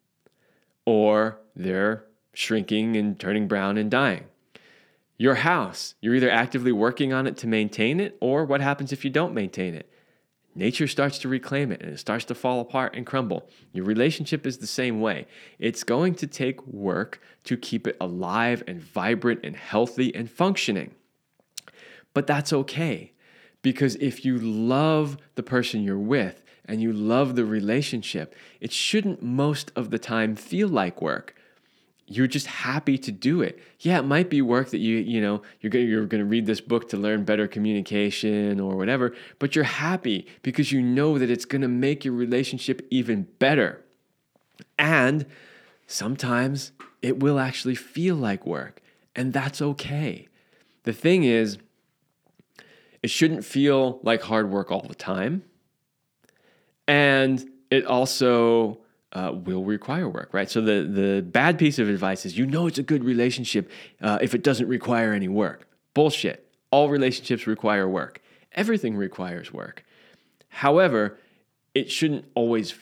or they're shrinking and turning brown and dying. Your house, you're either actively working on it to maintain it or what happens if you don't maintain it? Nature starts to reclaim it and it starts to fall apart and crumble. Your relationship is the same way. It's going to take work to keep it alive and vibrant and healthy and functioning but that's okay because if you love the person you're with and you love the relationship it shouldn't most of the time feel like work you're just happy to do it yeah it might be work that you you know you're going to read this book to learn better communication or whatever but you're happy because you know that it's going to make your relationship even better and sometimes it will actually feel like work and that's okay the thing is it shouldn't feel like hard work all the time. and it also uh, will require work, right? so the, the bad piece of advice is you know it's a good relationship uh, if it doesn't require any work. bullshit. all relationships require work. everything requires work. however, it shouldn't always